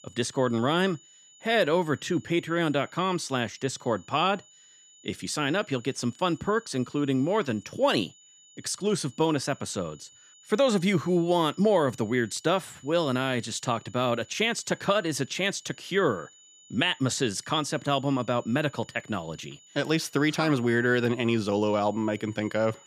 of discord and rhyme head over to patreon.com slash discordpod if you sign up you'll get some fun perks including more than 20 exclusive bonus episodes for those of you who want more of the weird stuff will and i just talked about a chance to cut is a chance to cure Mattmas' concept album about medical technology at least three times weirder than any zolo album i can think of